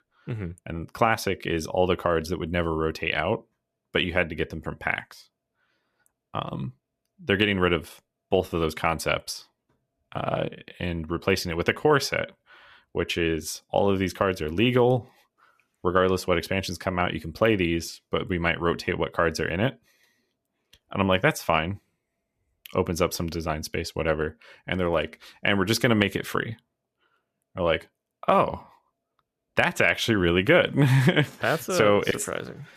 Mm-hmm. and classic is all the cards that would never rotate out but you had to get them from packs um, they're getting rid of both of those concepts uh, and replacing it with a core set which is all of these cards are legal regardless what expansions come out you can play these but we might rotate what cards are in it and i'm like that's fine opens up some design space whatever and they're like and we're just going to make it free or like oh that's actually really good. That's a so surprising. It's,